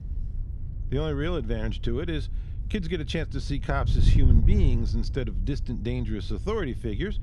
the only real advantage to it is kids get a chance to see cops as human beings instead of distant dangerous authority figures